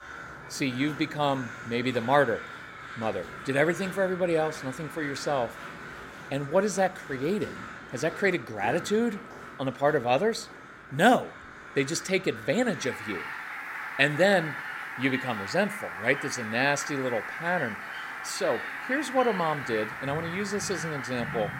See, you've become maybe the martyr mother, did everything for everybody else, nothing for yourself. And what has that created? Has that created gratitude on the part of others? No, they just take advantage of you. And then you become resentful, right? There's a nasty little pattern. So here's what a mom did. And I want to use this as an example